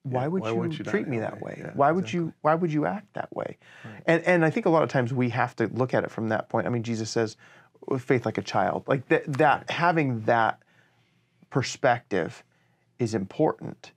why yeah, would why you, want you treat me that, that way? way? Yeah, why would exactly. you why would you act that way? Right. And, and I think a lot of times we have to look at it from that point. I mean, Jesus says with faith like a child. Like th- that right. having that perspective is important.